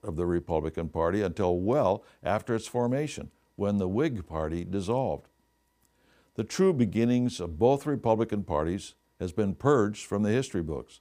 of the Republican Party until well after its formation when the Whig Party dissolved. The true beginnings of both Republican parties has been purged from the history books.